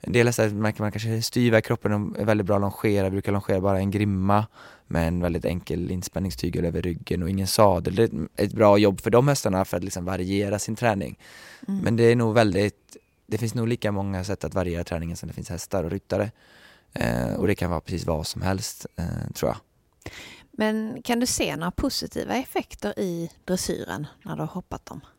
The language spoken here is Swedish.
en del här märker man kanske styva kroppen och är väldigt bra att longera, vi brukar longera bara en grimma med en väldigt enkel inspänningstygel över ryggen och ingen sadel, det är ett bra jobb för de hästarna för att liksom variera sin träning. Mm. Men det, är nog väldigt... det finns nog lika många sätt att variera träningen som det finns hästar och ryttare. Eh, och det kan vara precis vad som helst eh, tror jag. Men kan du se några positiva effekter i dressyren när du har hoppat dem?